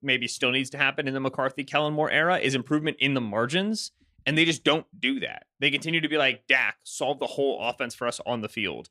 maybe still needs to happen in the McCarthy-Kellenmore era is improvement in the margins and they just don't do that they continue to be like Dak, solve the whole offense for us on the field